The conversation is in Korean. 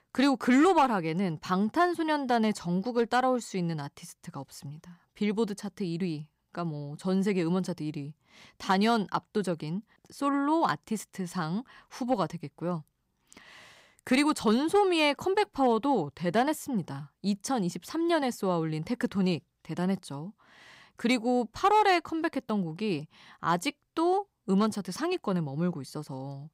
그리고 글로벌하게는 방탄소년단의 전국을 따라올 수 있는 아티스트가 없습니다. 빌보드 차트 1위까뭐전 그러니까 세계 음원 차트 1위. 단연 압도적인 솔로 아티스트상 후보가 되겠고요. 그리고 전소미의 컴백 파워도 대단했습니다. 2023년에 쏘아 올린 테크토닉 대단했죠. 그리고 8월에 컴백했던 곡이 아직도 음원차트 상위권에 머물고 있어서